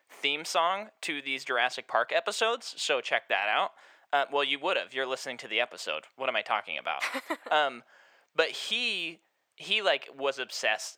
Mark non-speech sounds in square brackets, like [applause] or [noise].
theme song to these Jurassic Park episodes, so check that out. Uh, well, you would have. You're listening to the episode. What am I talking about? [laughs] um but he he like was obsessed